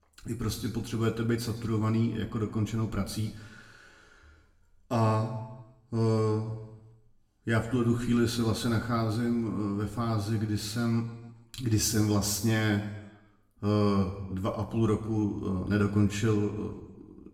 vy prostě potřebujete být saturovaný jako dokončenou prací. A e, já v tuhle tu chvíli se vlastně nacházím ve fázi, kdy jsem kdy jsem vlastně uh, dva a půl roku uh, nedokončil